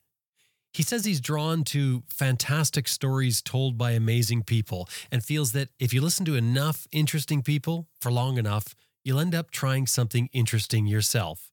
He says he's drawn to fantastic stories told by amazing people and feels that if you listen to enough interesting people for long enough, you'll end up trying something interesting yourself.